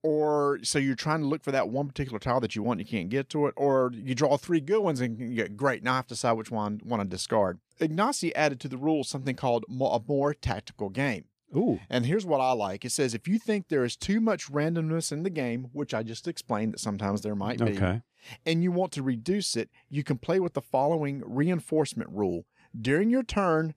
or so you're trying to look for that one particular tile that you want, and you can't get to it, or you draw three good ones and you get great. Now I have to decide which one want to discard. Ignasi added to the rules something called mo- a more tactical game. Ooh. And here's what I like. It says if you think there is too much randomness in the game, which I just explained that sometimes there might be, okay. and you want to reduce it, you can play with the following reinforcement rule. During your turn,